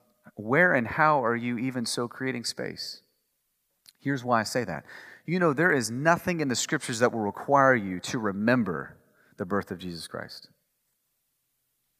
where and how are you even so creating space? Here's why I say that: you know there is nothing in the scriptures that will require you to remember the birth of Jesus Christ.